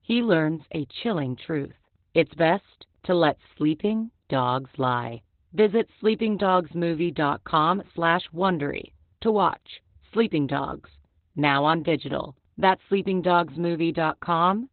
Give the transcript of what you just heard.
he learns a chilling truth. It's best to let sleeping dogs lie. Visit sleepingdogsmovie.com slash wondery to watch. Sleeping Dogs. Now on digital. That's sleepingdogsmovie.com